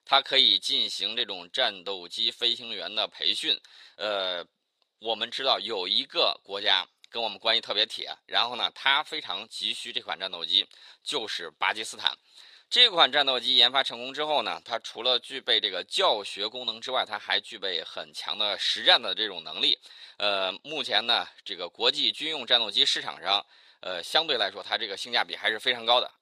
它可以进行这种战斗机飞行员的培训。呃，我们知道有一个国家跟我们关系特别铁，然后呢，它非常急需这款战斗机，就是巴基斯坦。这款战斗机研发成功之后呢，它除了具备这个教学功能之外，它还具备很强的实战的这种能力。呃，目前呢，这个国际军用战斗机市场上，呃，相对来说它这个性价比还是非常高的